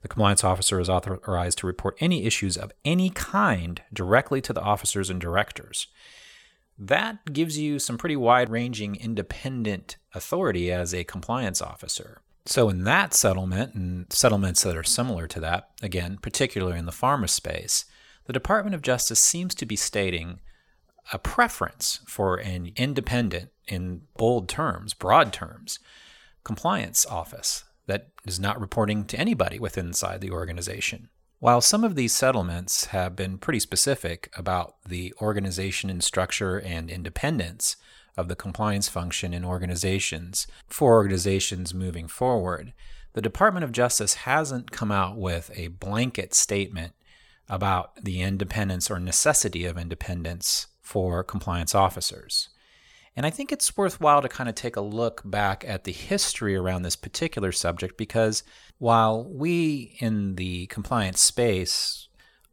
The compliance officer is authorized to report any issues of any kind directly to the officers and directors. That gives you some pretty wide-ranging independent authority as a compliance officer. So in that settlement, and settlements that are similar to that, again, particularly in the pharma space, the Department of Justice seems to be stating a preference for an independent in bold terms, broad terms, compliance office that is not reporting to anybody within inside the organization. While some of these settlements have been pretty specific about the organization and structure and independence of the compliance function in organizations for organizations moving forward, the Department of Justice hasn't come out with a blanket statement about the independence or necessity of independence for compliance officers. And I think it's worthwhile to kind of take a look back at the history around this particular subject because while we in the compliance space